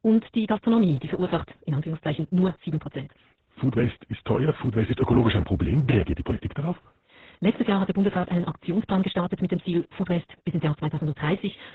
Und die Gastronomie, die verursacht in Anführungszeichen nur 7 Prozent. Food Waste ist teuer. Food Waste ist ökologisch ein Problem. Wie reagiert die Politik darauf? Letztes Jahr hat der Bundesrat einen Aktionsplan gestartet mit dem Ziel Food Waste bis ins Jahr 2030,